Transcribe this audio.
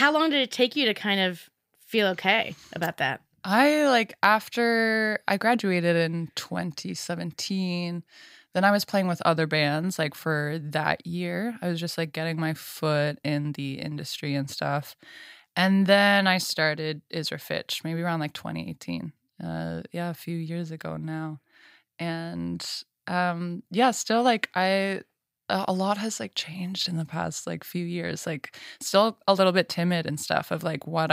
long did it take you to kind of feel okay about that? I like after I graduated in 2017 then i was playing with other bands like for that year i was just like getting my foot in the industry and stuff and then i started isra fitch maybe around like 2018 uh, yeah a few years ago now and um yeah still like i a lot has like changed in the past like few years like still a little bit timid and stuff of like what